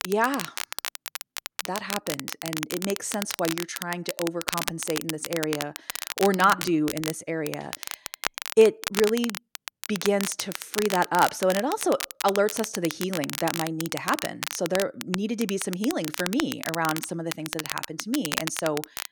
yeah that happened and it makes sense why you're trying to overcompensate in this area or not do in this area it really begins to free that up. So, and it also alerts us to the healing that might need to happen. So, there needed to be some healing for me around some of the things that had happened to me. And so,